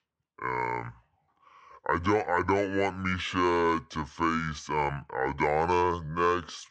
Um, I don't I don't want Misha to face um Aldana next,